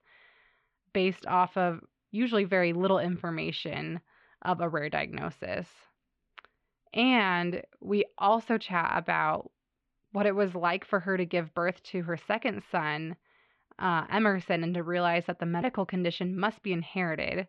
based off of usually very little information of a rare diagnosis. And we also chat about what it was like for her to give birth to her second son, uh, Emerson, and to realize that the medical condition must be inherited